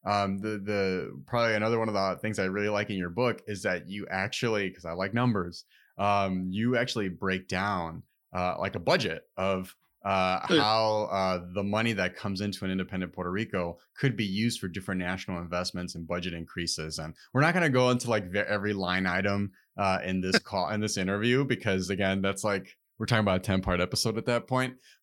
um, the the probably another one of the things I really like in your book is that you actually because I like numbers. Um, you actually break down uh like a budget of uh how uh, the money that comes into an independent Puerto Rico could be used for different national investments and budget increases and we're not going to go into like every line item uh, in this call in this interview because again that's like we're talking about a 10 part episode at that point yeah.